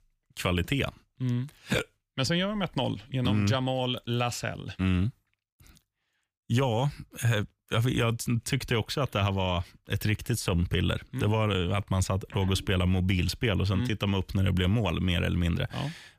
kvalitet. Mm. Men sen gör de 1 noll genom mm. Jamal Lazell. Mm. Ja, jag tyckte också att det här var ett riktigt sömnpiller. Mm. Det var att man låg och spelade mobilspel och sen mm. tittade man upp när det blev mål, mer eller mindre.